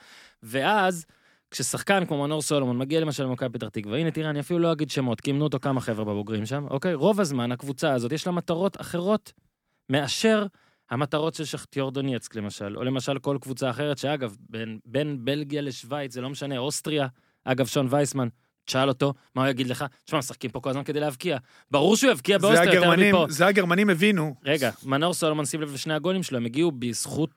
ואז, כששחקן כמו מנור סולומון מגיע למשל למכבי פטר תקווה, הנה תראה, אני אפילו לא אגיד שמות, כי אימנו אותו כמה חבר'ה בבוגרים שם, אוקיי, רוב הזמן, המטרות של שחטיורדוניאצק למשל, או למשל כל קבוצה אחרת, שאגב, בין בין בלגיה לשוויץ, זה לא משנה, אוסטריה, אגב, שון וייסמן, תשאל אותו, מה הוא יגיד לך? שמע, משחקים פה כל הזמן כדי להבקיע. ברור שהוא יבקיע באוסטריה, יותר מפה. זה הגרמנים, מי מי מי זה הגרמנים הבינו. רגע, מנור סולומון, שים לב לשני הגולים שלו, הם הגיעו בזכות